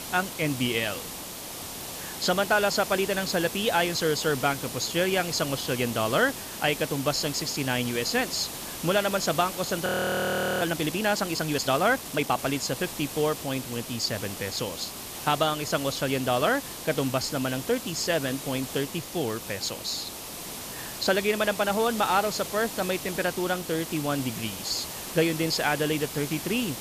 ang NBL. Samantala sa palitan ng salapi ayon sa Reserve Bank of Australia, ang isang Australian dollar ay katumbas ng 69 US cents. Mula naman sa Bangko Sentral ng Pilipinas, ang isang US dollar may papalit sa 54.27 pesos. Habang ang isang Australian dollar, katumbas naman ng 37.34 pesos. Sa lagi naman ng panahon, maaraw sa Perth na may temperaturang 31 degrees. Gayon din sa Adelaide at 33.